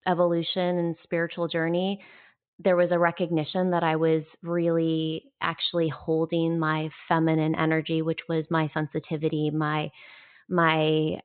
evolution and spiritual journey there was a recognition that i was really actually holding my feminine energy which was my sensitivity my my